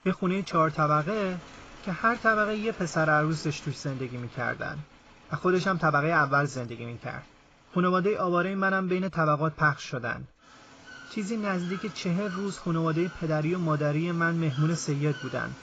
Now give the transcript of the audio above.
یه خونه چهار طبقه که هر طبقه یه پسر عروسش توش زندگی میکردن و خودش هم طبقه اول زندگی می کرد. خانواده آواره منم بین طبقات پخش شدن. چیزی نزدیک چهر روز خانواده پدری و مادری من مهمون سید بودن.